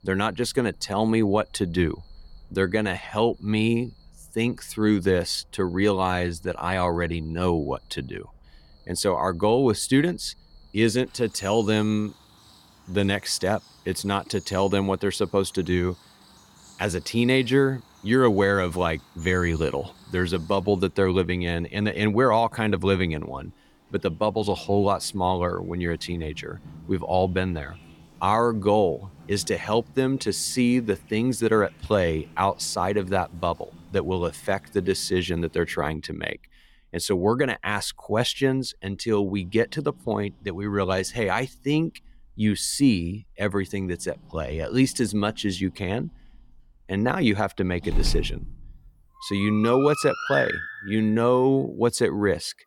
they're not just going to tell me what to do, they're going to help me think through this to realize that I already know what to do. And so, our goal with students isn't to tell them the next step. It's not to tell them what they're supposed to do. As a teenager, you're aware of like very little. There's a bubble that they're living in, and, the, and we're all kind of living in one, but the bubble's a whole lot smaller when you're a teenager. We've all been there. Our goal is to help them to see the things that are at play outside of that bubble that will affect the decision that they're trying to make. And so we're going to ask questions until we get to the point that we realize hey, I think. You see everything that's at play, at least as much as you can. And now you have to make a decision. So you know what's at play, you know what's at risk.